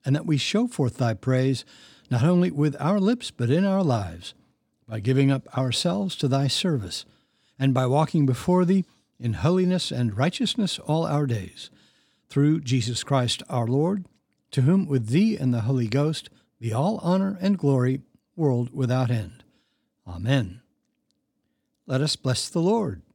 and that we show forth thy praise not only with our lips but in our lives, by giving up ourselves to thy service, and by walking before thee in holiness and righteousness all our days. Through Jesus Christ our Lord, to whom with thee and the Holy Ghost be all honor and glory, world without end. Amen. Let us bless the Lord.